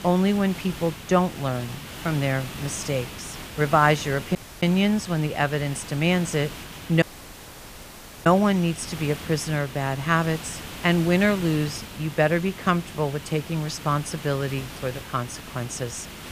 only when people don't learn from their mistakes. Revise your opinions when the evidence demands it. No one needs to be a prisoner of bad habits. And win or lose, you better be comfortable with taking responsibility for the consequences.